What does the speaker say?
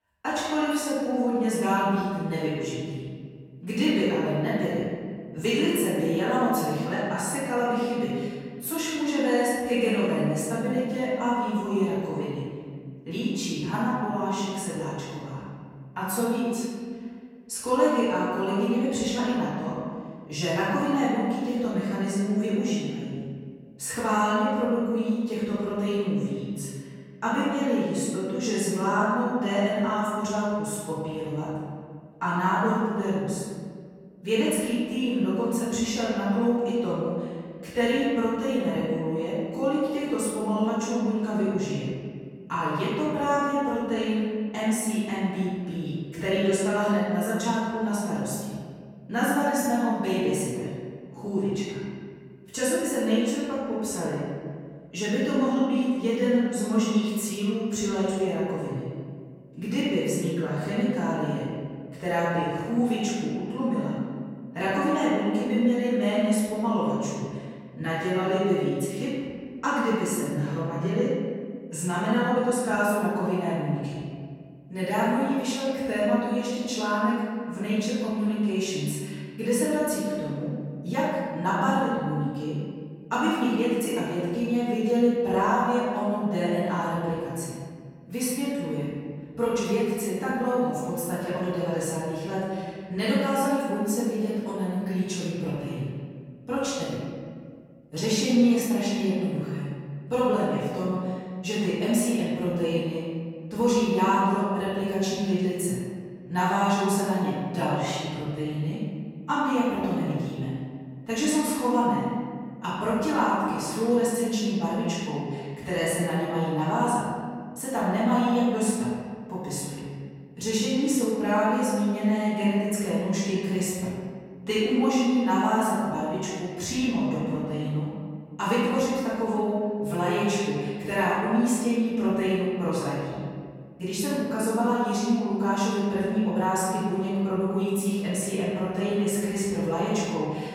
ačkoliv se původně zdál být nevyužitý. Kdyby ale nebyly, vidlice by jela moc rychle a sekala by chyby, což může vést ke genové nestabilitě a vývoji rakoviny. Líčí Hana Polášek Sedláčková. A co víc? S kolegy a kolegyněmi přišla i na to, že rakoviné buňky těchto mechanismů využívají. Schválně produkují těchto proteinů víc, aby měli jistotu, že zvládnou DNA v pořádku skopírovat, a nádor bude růst. Vědecký tým dokonce přišel na kloup i tomu, který protein reguluje, kolik těchto zpomalovačů buňka využije. A je to právě protein MCMBP, který dostala hned na začátku na starosti. Nazvali jsme ho babysitter, chůvička. V časopise Nature pak popsali, že by to mohl být jeden z možných cílů při léčbě rakoviny. Kdyby vznikla chemikálie, která by chůvičku utlumila, rakoviné buňky by měly méně zpomalovačů, nadělali by víc chyb a kdyby se nahromadily, znamenalo by to zkázu rakoviné buňky. Nedávno jí vyšel k tématu ještě článek v Nature Communications, kde se vrací k tomu, jak nabarvit buňky, aby v nich vědci a vědkyně viděli právě onu DNA replikaci. Vysvětluje, proč vědci tak dlouho, v podstatě od 90. let, nedokázali v buňce vidět onen klíčový protein? Proč tedy? Řešení je strašně jednoduché. Problém je v tom, že ty MCM proteiny tvoří jádro replikační vidlice. Navážou se na ně další proteiny a my je proto nevidíme. Takže jsou schované a protilátky s fluorescenční barvičkou, které se na ně mají navázat, se tam nemají jak dostat popisuje. Řešení jsou právě zmíněné genetické nůžky CRISPR. Ty umožní navázat barvičku přímo do proteinu a vytvořit takovou vlaječku, která umístění proteinu prozradí. Když jsem ukazovala Jiřímu Lukášovi první obrázky buněk produkujících MCM proteiny s CRISPR vlaječkou,